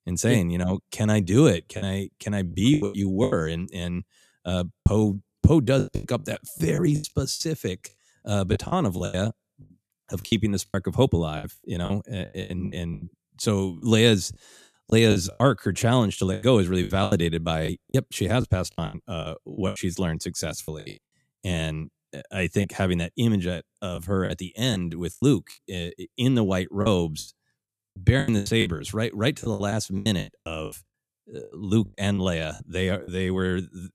And saying, you know, can I do it? Can I can I be what you were? And and Poe uh, Poe po does pick up that very specific uh, baton of Leia of keeping the spark of hope alive. You know, and and so Leia's Leia's arc her challenge to let go is really validated by, yep, she has passed on uh, what she's learned successfully. And I think having that image of her at the end with Luke in the white robes bearing the sabers right right to the last minute of Luke and Leia they are they were